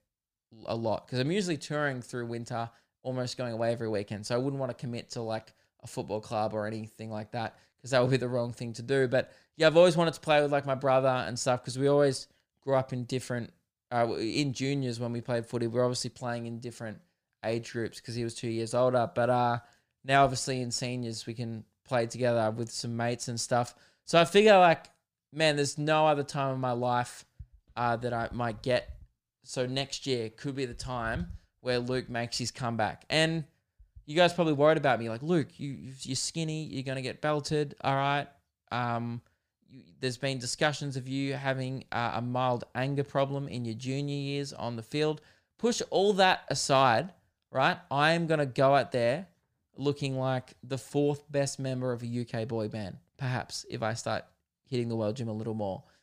a lot because I'm usually touring through winter, almost going away every weekend. So I wouldn't want to commit to like a football club or anything like that because that would be the wrong thing to do but yeah i've always wanted to play with like my brother and stuff because we always grew up in different uh, in juniors when we played footy we we're obviously playing in different age groups because he was two years older but uh, now obviously in seniors we can play together with some mates and stuff so i figure like man there's no other time in my life uh, that i might get so next year could be the time where luke makes his comeback and you guys probably worried about me, like Luke. You you're skinny. You're gonna get belted, all right. Um, you, there's been discussions of you having uh, a mild anger problem in your junior years on the field. Push all that aside, right? I am gonna go out there looking like the fourth best member of a UK boy band, perhaps if I start hitting the world gym a little more.